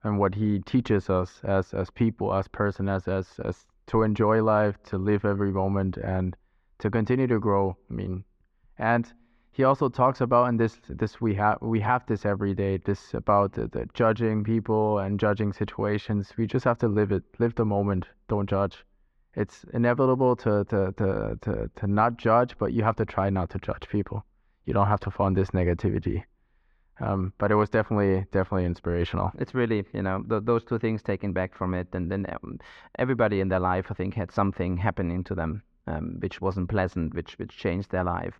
and what he teaches us as as people, as person, as as as to enjoy life, to live every moment, and to continue to grow. I mean, and he also talks about in this this we have we have this every day this about the, the judging people and judging situations. We just have to live it, live the moment. Don't judge. It's inevitable to to, to, to to not judge, but you have to try not to judge people. You don't have to find this negativity. Um, but it was definitely definitely inspirational. It's really, you know th- those two things taken back from it, and then um, everybody in their life, I think, had something happening to them, um, which wasn't pleasant, which which changed their life,